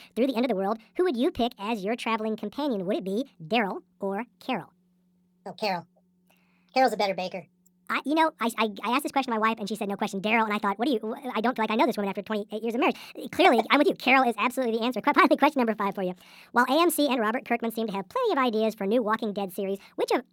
through the end of the world, who would you pick as your traveling companion? Would it be Daryl or Carol? Oh, Carol. Carol's a better baker. I, you know, I, I, I asked this question to my wife, and she said, No question, Daryl. And I thought, What do you, wh- I don't feel like I know this woman after 28 years of marriage. Clearly, I'm with you. Carol is absolutely the answer. Qu- finally, question number five for you. While AMC and Robert Kirkman seem to have plenty of ideas for new Walking Dead series, which of